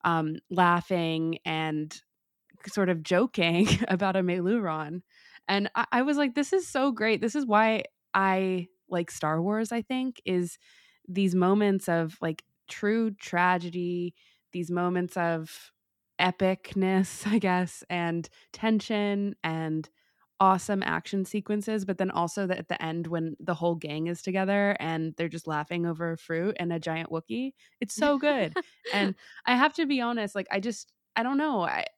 laughing and sort of joking about a meluron, and I, I was like this is so great this is why i like Star Wars I think is these moments of like true tragedy, these moments of epicness, I guess, and tension and awesome action sequences, but then also that at the end when the whole gang is together and they're just laughing over fruit and a giant wookiee. It's so good. and I have to be honest, like I just I don't know. I,